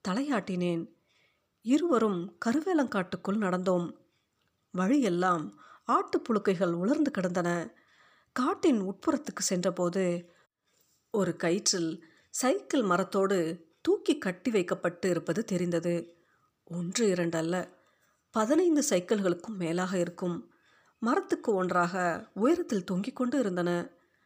தலையாட்டினேன் இருவரும் கருவேலங்காட்டுக்குள் நடந்தோம் வழியெல்லாம் ஆட்டுப்புழுக்கைகள் உலர்ந்து கிடந்தன காட்டின் உட்புறத்துக்கு சென்றபோது ஒரு கயிற்றில் சைக்கிள் மரத்தோடு தூக்கி கட்டி வைக்கப்பட்டு இருப்பது தெரிந்தது ஒன்று இரண்டு அல்ல பதினைந்து சைக்கிள்களுக்கும் மேலாக இருக்கும் மரத்துக்கு ஒன்றாக உயரத்தில் தொங்கிக் கொண்டு இருந்தன